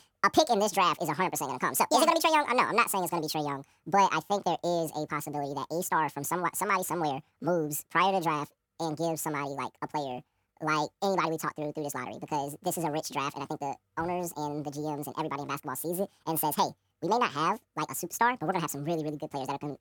a pick in this draft is hundred percent gonna come. So yeah. is it gonna be Trey Young? I uh, know I'm not saying it's gonna be Trey Young, but I think there is a possibility that a star from some somebody somewhere moves prior to draft and gives somebody like a player like. Anybody we talked through through this lottery because this is a rich draft, and I think the owners and the GMs and everybody in basketball sees it and says, Hey, we may not have like a superstar, but we're going to have some really, really good players that are con-